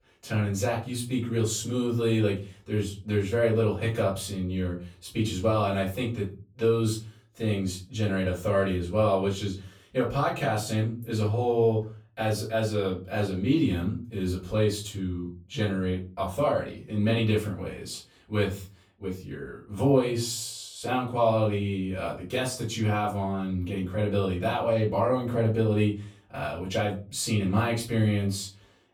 tone. And Zach, you speak real smoothly. Like there's, there's very little hiccups in your speech as well. And I think that those things generate authority as well, which is, you know, podcasting is a whole, as, as, a, as a medium, is a place to generate authority in many different ways with, with your voice sound quality, uh, the guests that you have on getting credibility that way, borrowing credibility, uh, which I've seen in my experience